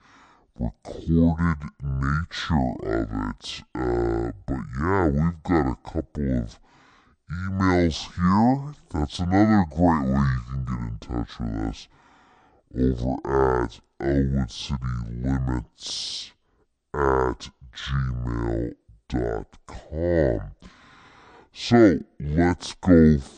recorded nature of it. Uh, but yeah, we've got a couple of emails here. That's another great way you can get in touch with us over at Elwood City Limits at gmail.com so let's go